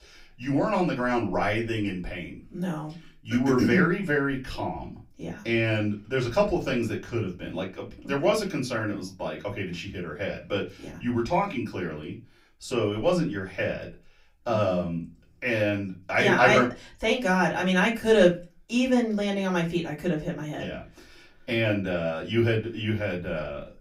you weren't on the ground writhing in pain. No. You were very very calm. Yeah. And there's a couple of things that could have been. Like a, mm-hmm. there was a concern it was like, okay, did she hit her head? But yeah. you were talking clearly. So it wasn't your head. Mm-hmm. Um and I yeah, I, rem- I Thank God. I mean, I could have even landing on my feet, I could have hit my head. Yeah. And uh, you had you had uh